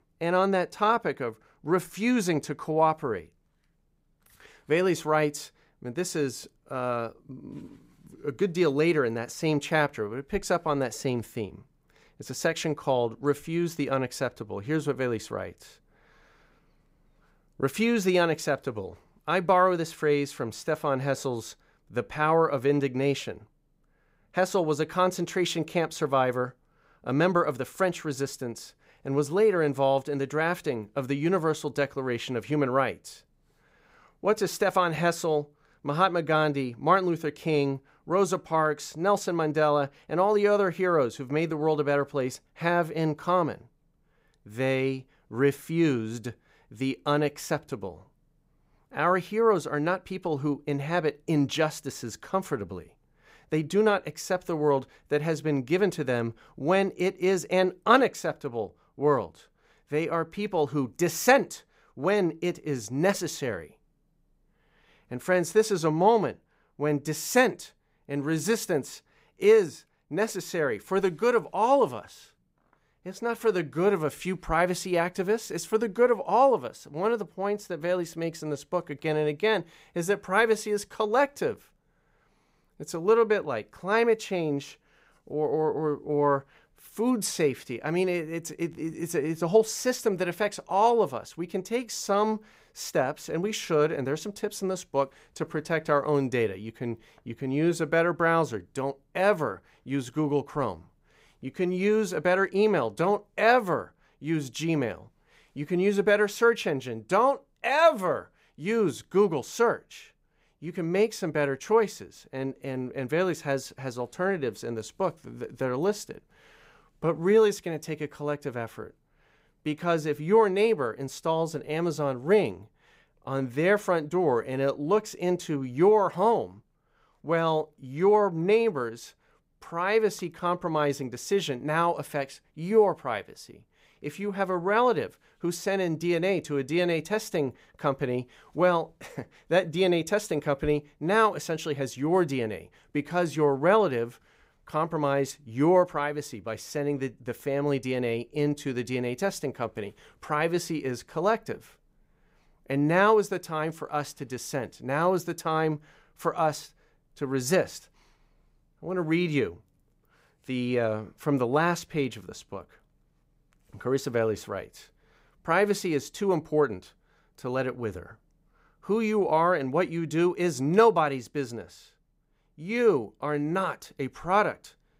And on that topic of refusing to cooperate, Velis writes, I mean, this is uh, a good deal later in that same chapter, but it picks up on that same theme. It's a section called Refuse the Unacceptable. Here's what Velis writes Refuse the unacceptable. I borrow this phrase from Stefan Hessel's The Power of Indignation. Hessel was a concentration camp survivor, a member of the French Resistance, and was later involved in the drafting of the Universal Declaration of Human Rights. What does Stefan Hessel, Mahatma Gandhi, Martin Luther King, Rosa Parks, Nelson Mandela, and all the other heroes who've made the world a better place have in common? They refused the unacceptable. Our heroes are not people who inhabit injustices comfortably. They do not accept the world that has been given to them when it is an unacceptable world. They are people who dissent when it is necessary. And, friends, this is a moment when dissent and resistance is necessary for the good of all of us it's not for the good of a few privacy activists it's for the good of all of us one of the points that vales makes in this book again and again is that privacy is collective it's a little bit like climate change or, or, or, or food safety i mean it, it's, it, it's, a, it's a whole system that affects all of us we can take some steps and we should and there's some tips in this book to protect our own data you can, you can use a better browser don't ever use google chrome you can use a better email. Don't ever use Gmail. You can use a better search engine. Don't ever use Google Search. You can make some better choices. And, and, and Valius has, has alternatives in this book that, that are listed. But really it's going to take a collective effort. Because if your neighbor installs an Amazon Ring on their front door and it looks into your home, well, your neighbor's Privacy compromising decision now affects your privacy. If you have a relative who sent in DNA to a DNA testing company, well, that DNA testing company now essentially has your DNA because your relative compromised your privacy by sending the, the family DNA into the DNA testing company. Privacy is collective. And now is the time for us to dissent, now is the time for us to resist i want to read you the, uh, from the last page of this book. And carissa vallis writes, privacy is too important to let it wither. who you are and what you do is nobody's business. you are not a product